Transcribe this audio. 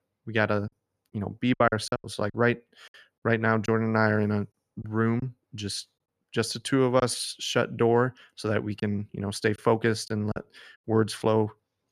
we gotta you know be by ourselves like right right now jordan and i are in a room just just the two of us shut door so that we can you know stay focused and let words flow